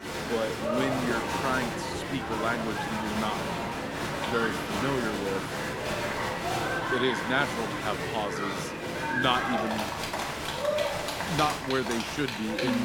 but when you're trying to speak a language that you're not very familiar with it is natural to have pauses not even not where they should be in